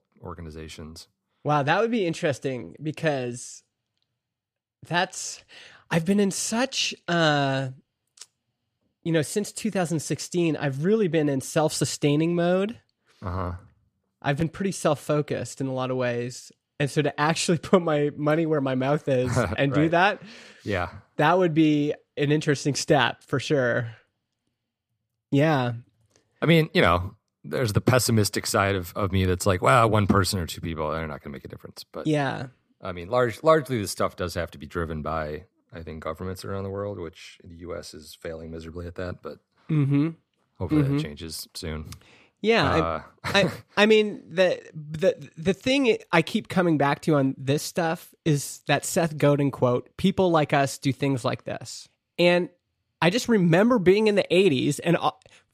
organizations wow that would be interesting because that's i've been in such uh, you know since 2016 i've really been in self-sustaining mode uh huh. I've been pretty self focused in a lot of ways, and so to actually put my money where my mouth is and right. do that, yeah, that would be an interesting step for sure. Yeah. I mean, you know, there's the pessimistic side of, of me that's like, well, one person or two people, they're not going to make a difference. But yeah, I mean, large, largely, this stuff does have to be driven by, I think, governments around the world, which the U.S. is failing miserably at that. But mm-hmm. hopefully, mm-hmm. that changes soon. Yeah, uh, I, I, I mean, the, the, the thing I keep coming back to on this stuff is that Seth Godin quote people like us do things like this. And I just remember being in the 80s, and